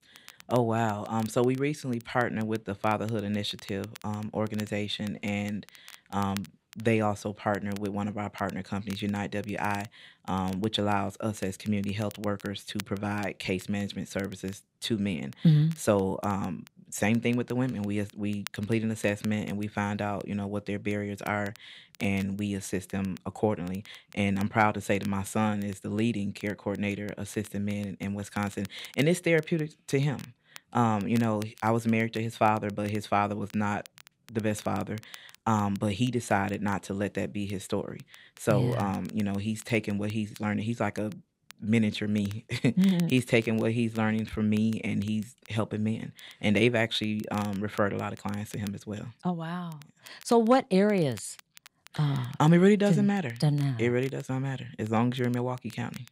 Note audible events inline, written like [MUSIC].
Oh, wow. Um, so, we recently partnered with the Fatherhood Initiative um, organization, and um, they also partnered with one of our partner companies, Unite WI, um, which allows us as community health workers to provide case management services to men. Mm-hmm. So, um, same thing with the women. We we complete an assessment and we find out, you know, what their barriers are and we assist them accordingly. And I'm proud to say that my son is the leading care coordinator, assisting men in Wisconsin. And it's therapeutic to him. Um, you know, I was married to his father, but his father was not the best father. Um, but he decided not to let that be his story. So yeah. um, you know, he's taking what he's learning. He's like a miniature me. [LAUGHS] mm-hmm. He's taking what he's learning from me and he's helping men. And they've actually um, referred a lot of clients to him as well. Oh, wow. So what areas? Uh, um, it really doesn't do, matter. Do it really does not matter as long as you're in Milwaukee County.